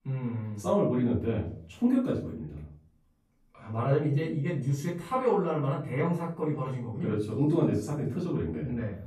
음. 싸움을 벌이는데 총격까지 벌입니다. 아, 말하자면 이제 이게 뉴스의 탑에 올라갈 만한 대형 사건이 벌어진 거군요. 그렇죠. 응도한 데서 사건이 터져버린 거예요. 네.